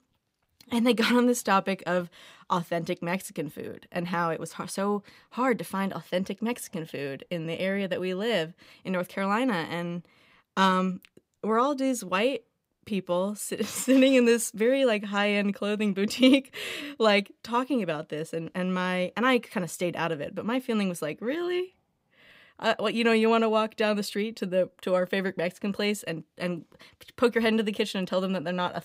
and they got on this topic of authentic Mexican food and how it was so hard to find authentic Mexican food in the area that we live in North Carolina. And um, we're all these white people sitting in this very like high-end clothing boutique, like talking about this. And and my and I kind of stayed out of it, but my feeling was like, really. Uh, well, you know, you want to walk down the street to the to our favorite Mexican place and and poke your head into the kitchen and tell them that they're not